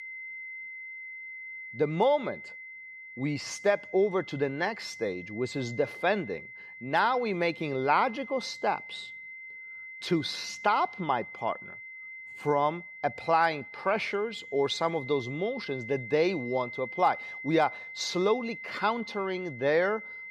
the moment. We step over to the next stage, which is defending. Now we're making logical steps to stop my partner from applying pressures or some of those motions that they want to apply. We are slowly countering their,